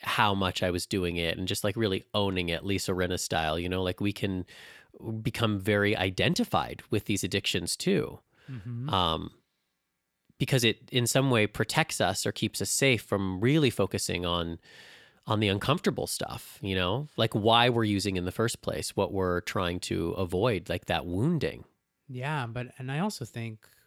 how much I was doing it, and just like really owning it, Lisa Rinna style. You know, like we can become very identified with these addictions too, mm-hmm. um, because it in some way protects us or keeps us safe from really focusing on on the uncomfortable stuff. You know, like why we're using in the first place, what we're trying to avoid, like that wounding. Yeah, but and I also think